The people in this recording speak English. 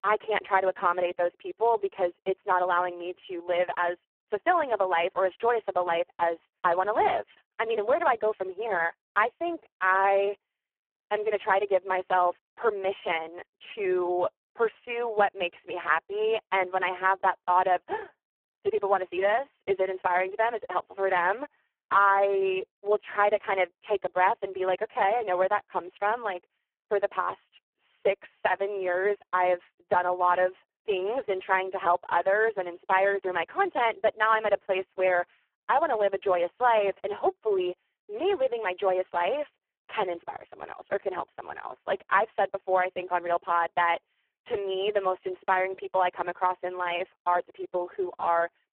i can't try to accommodate those people because it's not allowing me to live as fulfilling of a life or as joyous of a life as i want to live i mean and where do i go from here i think i am going to try to give myself permission to pursue what makes me happy and when i have that thought of do people want to see this? Is it inspiring to them? Is it helpful for them? I will try to kind of take a breath and be like, okay, I know where that comes from. Like for the past 6-7 years, I've done a lot of things in trying to help others and inspire through my content, but now I'm at a place where I want to live a joyous life and hopefully me living my joyous life can inspire someone else or can help someone else. Like I've said before I think on Real Pod that to me, the most inspiring people I come across in life are the people who are